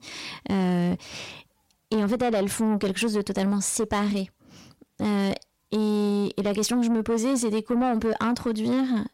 Euh, et en fait, elles, elles font quelque chose de totalement séparé. Euh, et, et la question que je me posais, c'était comment on peut introduire